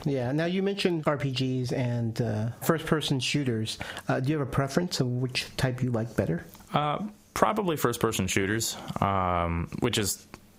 Yeah. Now you mentioned RPGs and uh, first-person shooters. Uh, do you have a preference of which type you like better? Uh, Probably first person shooters, um, which is